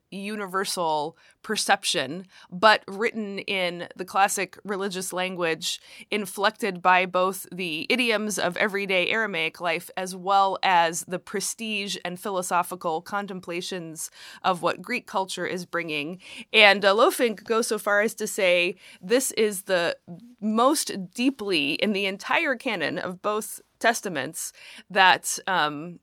universal perception, but written in the classic religious language, inflected by both the idioms of everyday Aramaic life as well as the prestige and philosophical contemplations of what Greek culture is bringing. And uh, Lofink goes so far as to say this is the most deeply in the entire canon of both testaments that. Um,